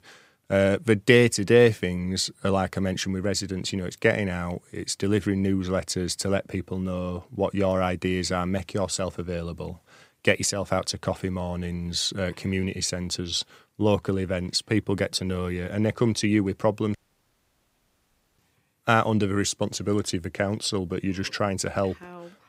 uh, the day to day things, are, like I mentioned with residents, you know, it's getting out, it's delivering newsletters to let people know what your ideas are, make yourself available, get yourself out to coffee mornings, uh, community centres, local events. People get to know you and they come to you with problems. are under the responsibility of the council, but you're just trying to help